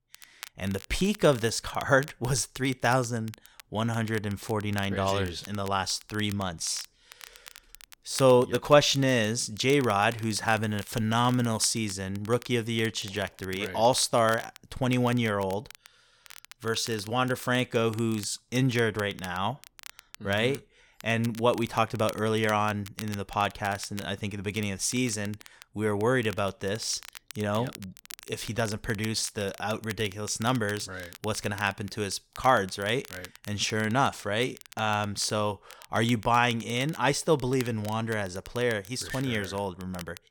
and the peak of this card was $3,149 Crazy. in the last 3 months so yep. the question is J Rod who's having a phenomenal season rookie of the year trajectory right. all-star 21 year old versus Wander Franco who's injured right now mm-hmm. right and what we talked about earlier on in the podcast, and I think at the beginning of the season, we were worried about this. You know, yeah. w- if he doesn't produce the out ridiculous numbers, right. what's going to happen to his cards, right? right. And sure enough, right. Um, so, are you buying in? I still believe in Wander as a player. He's For twenty sure. years old. Remember,